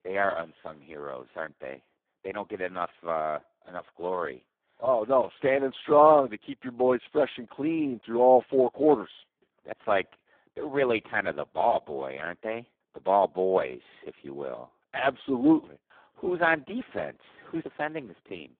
They are unsung heroes, aren't they? They don't get enough uh, enough glory. Oh no, standing strong to keep your boys fresh and clean through all four quarters. That's like they're really kind of the ball boy, aren't they? The ball boys, if you will. Absolutely. Who's on defense? Who's defending this team?